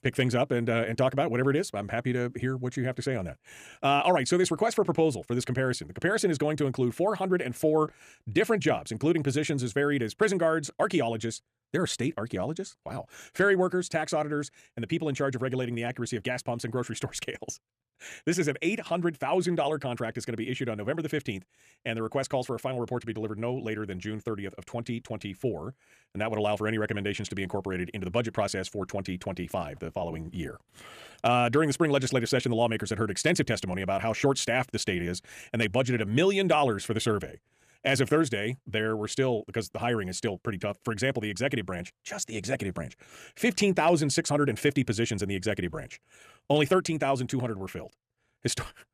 pick things up and, uh, and talk about it, whatever it is i'm happy to hear what you have to say on that uh, all right so this request for a proposal for this comparison the comparison is going to include 404 different jobs including positions as varied as prison guards archaeologists there are state archaeologists, wow, ferry workers, tax auditors, and the people in charge of regulating the accuracy of gas pumps and grocery store scales. This is an $800,000 contract that's going to be issued on November the 15th, and the request calls for a final report to be delivered no later than June 30th of 2024, and that would allow for any recommendations to be incorporated into the budget process for 2025, the following year. Uh, during the spring legislative session, the lawmakers had heard extensive testimony about how short staffed the state is, and they budgeted a million dollars for the survey. As of Thursday, there were still, because the hiring is still pretty tough, for example, the executive branch, just the executive branch, 15,650 positions in the executive branch. Only 13,200 were filled. Historic.